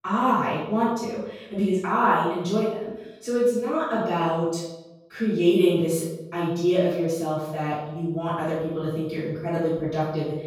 I want to and because I enjoy them. So it's not about creating this. Idea of yourself that you want other people to think you're incredibly productive